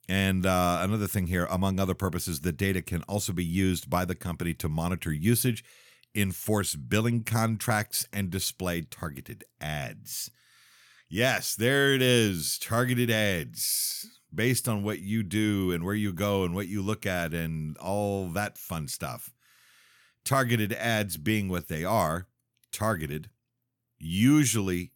and uh, another thing here, among other purposes, the data can also be used by the company to monitor usage, enforce billing contracts, and display targeted ads. yes, there it is, targeted ads. based on what you do and where you go and what you look at and all that fun stuff. targeted ads being what they are, targeted, usually